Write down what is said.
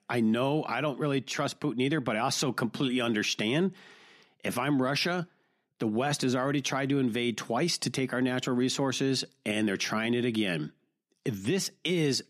I know I don't really trust Putin either, but I also completely understand. If I'm Russia, the West has already tried to invade twice to take our natural resources, and they're trying it again. If this is